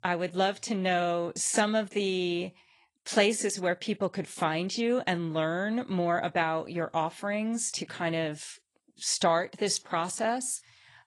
i would love to know some of the places where people could find you and learn more about your offerings to kind of start this process